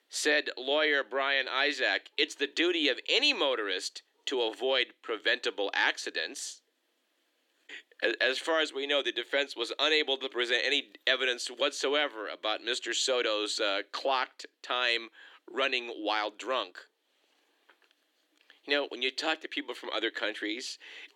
Said lawyer Brian Isaac, It's the duty of any motorist to avoid preventable accidents. As far as we know, the defense was unable to present any evidence whatsoever about Mr. Soto's uh, clocked time. Running while drunk. You know, when you talk to people from other countries